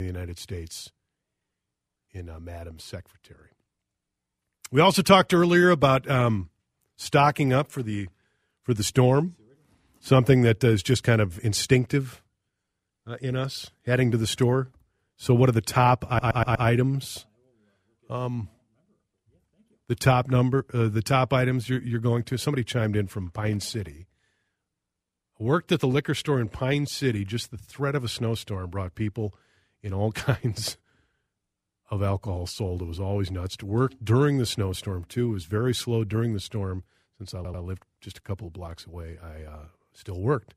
the United States in uh, madam secretary we also talked earlier about um, stocking up for the for the storm something that uh, is just kind of instinctive uh, in us heading to the store so what are the top items um, the top number uh, the top items you're, you're going to somebody chimed in from pine city I worked at the liquor store in pine city just the threat of a snowstorm brought people in all kinds Of alcohol sold. It was always nuts to work during the snowstorm, too. It was very slow during the storm. Since I lived just a couple of blocks away, I uh, still worked.